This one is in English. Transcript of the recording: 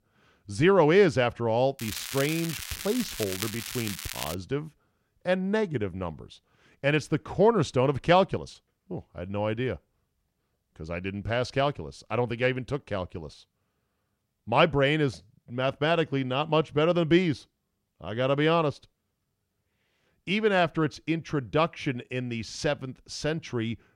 zero is after all the strange placeholder between positive and negative numbers and it's the cornerstone of calculus oh i had no idea cuz i didn't pass calculus i don't think i even took calculus my brain is mathematically not much better than bees i got to be honest even after its introduction in the 7th century,